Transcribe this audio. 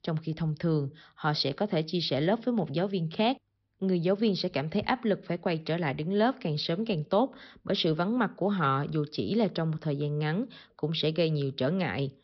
trong khi thông thường họ sẽ có thể chia sẻ lớp với một giáo viên khác người giáo viên sẽ cảm thấy áp lực phải quay trở lại đứng lớp càng sớm càng tốt bởi sự vắng mặt của họ dù chỉ là trong một thời gian ngắn cũng sẽ gây nhiều trở ngại.